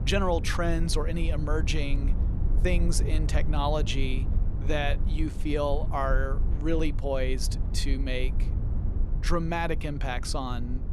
general trends or any emerging things in technology that you feel are really poised to make dramatic impacts on